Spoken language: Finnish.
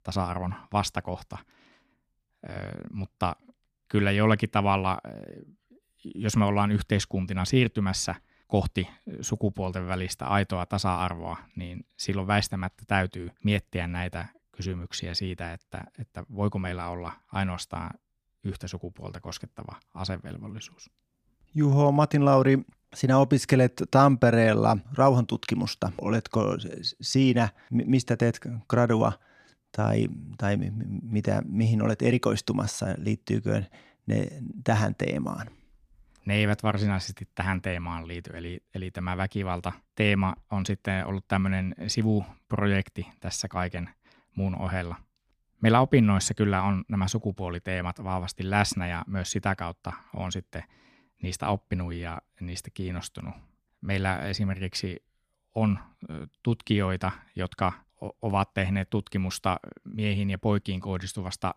tasa-arvon vastakohta. Mutta kyllä jollakin tavalla, jos me ollaan yhteiskuntina siirtymässä, kohti sukupuolten välistä aitoa tasa-arvoa, niin silloin väistämättä täytyy miettiä näitä kysymyksiä siitä, että, että voiko meillä olla ainoastaan yhtä sukupuolta koskettava asevelvollisuus. Juho, Matin Lauri, sinä opiskelet Tampereella rauhantutkimusta. Oletko siinä, mistä teet gradua tai, tai mitä, mihin olet erikoistumassa, liittyykö ne tähän teemaan? Ne eivät varsinaisesti tähän teemaan liity, eli, eli tämä väkivalta-teema on sitten ollut tämmöinen sivuprojekti tässä kaiken muun ohella. Meillä opinnoissa kyllä on nämä sukupuoliteemat vahvasti läsnä ja myös sitä kautta on sitten niistä oppinut ja niistä kiinnostunut. Meillä esimerkiksi on tutkijoita, jotka o- ovat tehneet tutkimusta miehiin ja poikiin kohdistuvasta